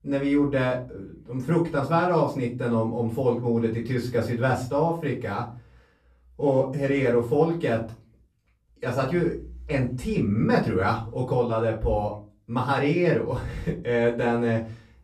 när vi gjorde de fruktansvärda avsnitten om, om folkmordet i tyska sydvästafrika och hererofolket, jag satt ju en timme tror jag och kollade på maharero, den